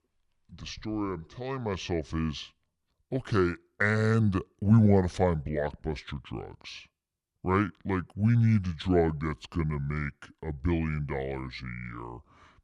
the story I'm telling myself is, okay, and we want to find blockbuster drugs right like we need a drug that's going to make a billion dollars a year